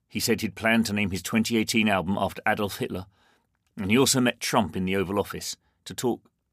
he said he'd planned to name his 2018 album after Adolf Hitler, and he also met Trump in the Oval Office to talk